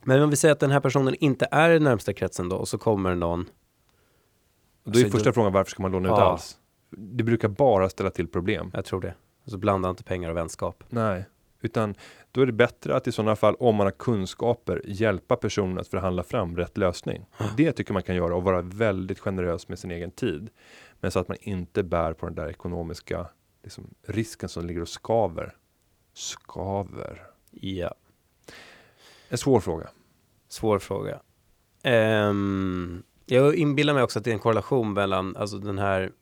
Men om vi säger att den här personen inte är i närmsta kretsen då? Och så kommer någon. Och då alltså är första du... frågan varför ska man låna ut ah. alls? Det brukar bara ställa till problem. Jag tror det. Så blanda inte pengar och vänskap. Nej, utan då är det bättre att i sådana fall, om man har kunskaper, hjälpa personen att förhandla fram rätt lösning. Och det tycker man kan göra och vara väldigt generös med sin egen tid, men så att man inte bär på den där ekonomiska liksom, risken som ligger och skaver. Skaver? Ja. Yeah. En svår fråga. Svår fråga. Um, jag inbillar mig också att det är en korrelation mellan, alltså, den här